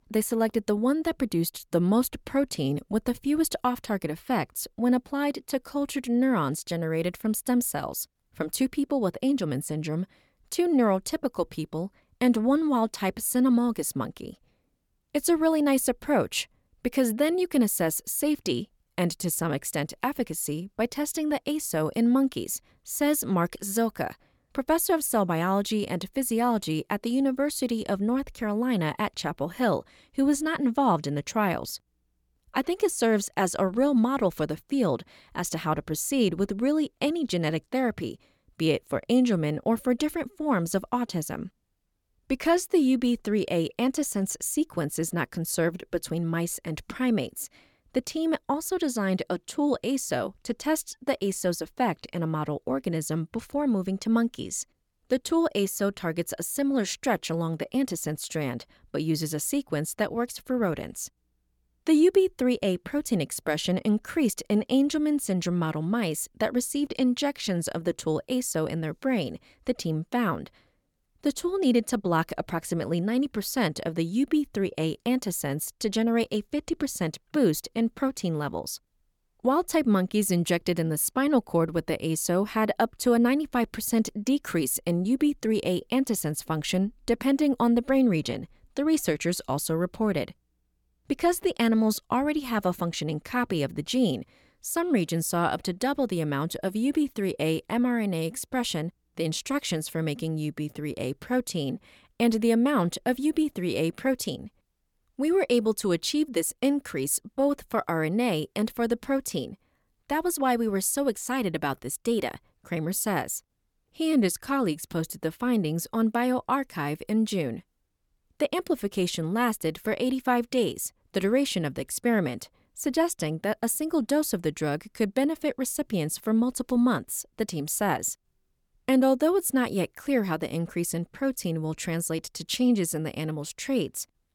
they selected the one that produced the most protein with the fewest off target effects when applied to cultured neurons generated from stem cells, from two people with Angelman syndrome, two neurotypical people, and one wild type Cinnamalgus monkey. It's a really nice approach, because then you can assess safety and to some extent efficacy by testing the ASO in monkeys, says Mark Zilka professor of cell biology and physiology at the university of north carolina at chapel hill who was not involved in the trials. i think it serves as a real model for the field as to how to proceed with really any genetic therapy be it for angelman or for different forms of autism because the ub3a antisense sequence is not conserved between mice and primates. The team also designed a tool ASO to test the ASO's effect in a model organism before moving to monkeys. The tool ASO targets a similar stretch along the antisense strand, but uses a sequence that works for rodents. The UB3A protein expression increased in Angelman syndrome model mice that received injections of the tool ASO in their brain, the team found. The tool needed to block approximately 90% of the UB3A antisense to generate a 50% boost in protein levels. Wild type monkeys injected in the spinal cord with the ASO had up to a 95% decrease in UB3A antisense function depending on the brain region, the researchers also reported. Because the animals already have a functioning copy of the gene, some regions saw up to double the amount of UB3A mRNA expression. The instructions for making UB3A protein, and the amount of UB3A protein. We were able to achieve this increase both for RNA and for the protein. That was why we were so excited about this data, Kramer says. He and his colleagues posted the findings on BioArchive in June. The amplification lasted for 85 days, the duration of the experiment, suggesting that a single dose of the drug could benefit recipients for multiple months, the team says. And although it's not yet clear how the increase in protein will translate to changes in the animals traits,